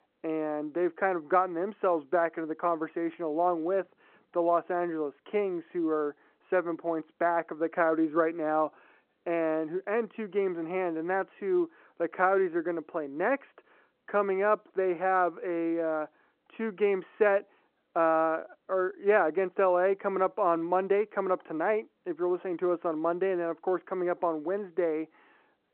and they've kind of gotten themselves back into the conversation along with the Los Angeles Kings, who are seven points back of the Coyotes right now. And who and two games in hand, and that's who the Coyotes are going to play next. Coming up, they have a uh, two-game set, uh, or yeah, against LA. Coming up on Monday, coming up tonight if you're listening to us on Monday, and then of course coming up on Wednesday,